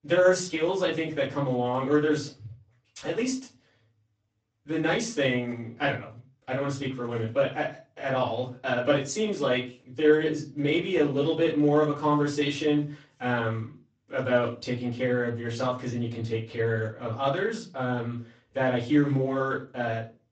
there there are skills I think that come along, or there's at least the nice thing. I don't know. I don't want to speak for women, but uh, at all. Uh, but it seems like there is maybe a little bit more of a conversation um, about taking care of yourself because then you can take care of others. Um, that I hear more uh,